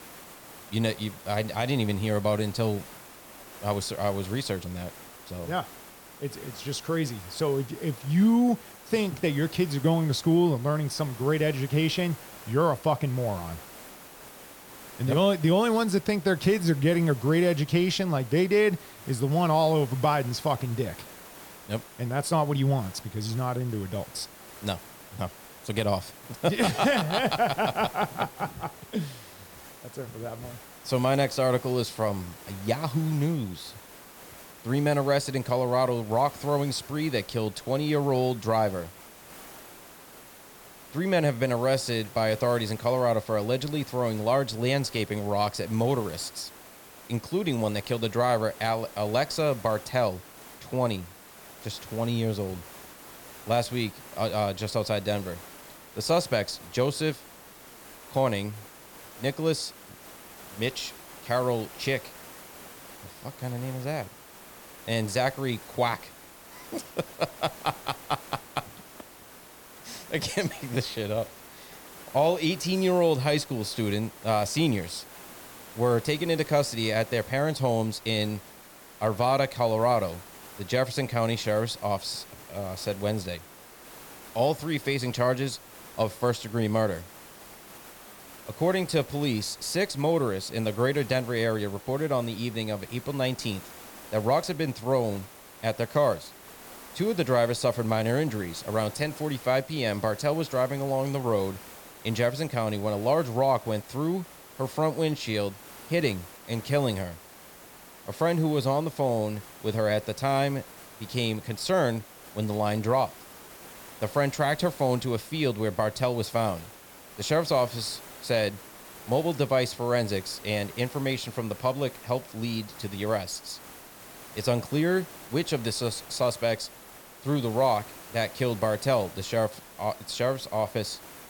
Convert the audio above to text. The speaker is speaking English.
you know you, I, I didn't even hear about it until i was I was researching that so yeah it's it's just crazy so if, if you think that your kids are going to school and learning some great education you're a fucking moron and the, yep. only, the only ones that think their kids are getting a great education like they did is the one all over Biden's fucking dick. Yep. And that's not what he wants because he's not into adults. No, no. So get off. that's it for that one. So my next article is from Yahoo News. Three men arrested in Colorado, rock throwing spree that killed 20 year old driver. Three men have been arrested by authorities in Colorado for allegedly throwing large landscaping rocks at motorists, including one that killed the driver Alexa Bartell, 20, just 20 years old, last week, uh, uh, just outside Denver. The suspects: Joseph, Corning, Nicholas, Mitch, Carol Chick, the fuck kind of name is that? And Zachary Quack. i can't make this shit up all 18-year-old high school student uh, seniors were taken into custody at their parents' homes in arvada colorado the jefferson county sheriff's office uh, said wednesday all three facing charges of first-degree murder according to police six motorists in the greater denver area reported on the evening of april 19th that rocks had been thrown at their cars Two of the drivers suffered minor injuries. Around 10:45 p.m., Bartel was driving along the road in Jefferson County when a large rock went through her front windshield, hitting and killing her. A friend who was on the phone with her at the time became concerned when the line dropped. The friend tracked her phone to a field where Bartel was found. The sheriff's office said mobile device forensics and information from the public helped lead to the arrests. It's unclear which of the suspects through the rock that killed Bartell the sheriff uh, sheriff's office